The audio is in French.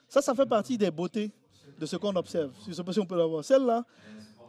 Ça, ça fait partie des beautés de ce qu'on observe. Je ne sais pas si on peut la voir. Celle-là,